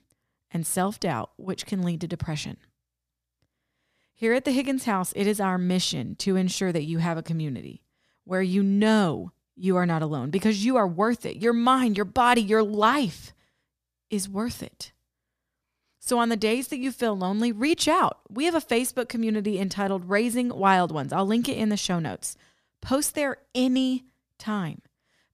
and self doubt, which can lead to depression. Here at the Higgins House, it is our mission to ensure that you have a community where you know you are not alone because you are worth it. Your mind, your body, your life is worth it so on the days that you feel lonely reach out we have a facebook community entitled raising wild ones i'll link it in the show notes post there any time